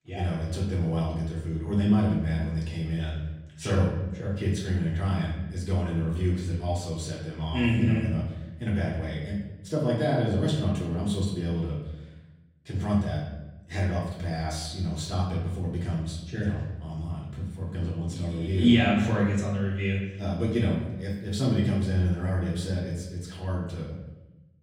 Yeah. You know, it took them a while to get their food, or they might have been mad when they came in. So, sure, sure. kids screaming and crying is going in the review because it also set them off, mm-hmm. you know, in a in a bad way and stuff like that. As a restaurant I'm supposed to be able to confront that, head it off the pass, you know, stop it before it becomes, sure. you know, online before it becomes a one star review. Yeah, before it gets on the review. Uh, but you know, if, if somebody comes in and they're already upset, it's it's hard to